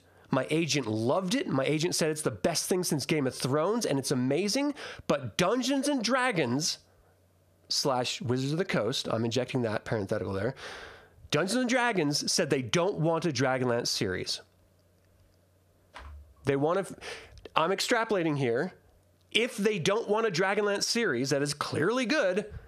My agent loved it. My agent said it's the best thing since Game of Thrones and it's amazing, but Dungeons and Dragons. Slash Wizards of the Coast. I'm injecting that parenthetical there. Dungeons and Dragons said they don't want a Dragonlance series. They want to. F- I'm extrapolating here. If they don't want a Dragonlance series that is clearly good,